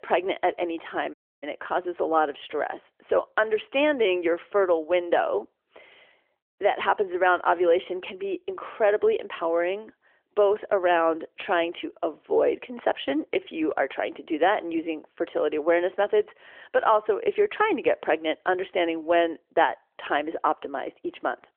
pregnant at any time and it causes a lot of stress. So understanding your fertile window. That happens around ovulation can be incredibly empowering, both around trying to avoid conception, if you are trying to do that and using fertility awareness methods, but also if you're trying to get pregnant, understanding when that time is optimized each month.